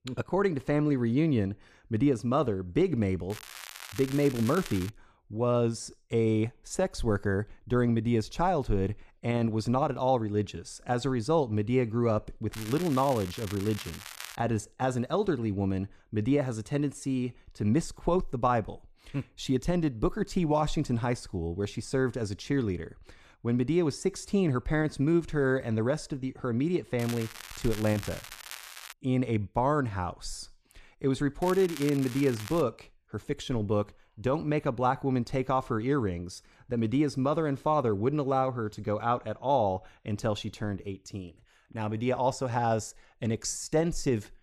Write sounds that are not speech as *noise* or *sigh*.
according to family reunion, medea's mother, big mabel, big mabel murphy, was a sex worker during medea's childhood and was not at all religious. as a result, medea grew up with little knowledge of religion. as an elderly woman, medea has a tendency to misquote the bible. *laughs* she attended booker t. washington high school where she served as a cheerleader. When Medea was 16, her parents moved her and the rest of the, her immediate family to Atlanta in a barn house. It was reported in Medea's book, her fictional book, Don't Make a Black Woman Take Off Her Earrings, that Medea's mother and father wouldn't allow her to go out at all until she turned 18. Now, Medea also has an extensive